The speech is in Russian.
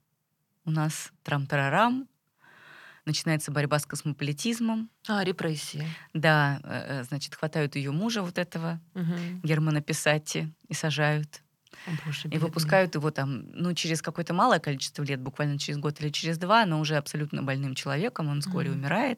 у нас трам тарарам Начинается борьба с космополитизмом. А, репрессии. Да, значит, хватают ее мужа вот этого, угу. Германа Писати, и сажают. Боже, И выпускают его там, ну, через какое-то малое количество лет, буквально через год или через два, но уже абсолютно больным человеком, он вскоре mm-hmm.